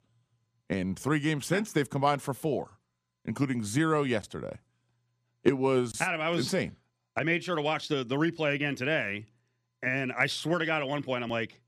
And three games since they've combined for four, including zero yesterday. It was Adam, I was insane. I made sure to watch the, the replay again today. And I swear to God, at one point I'm like,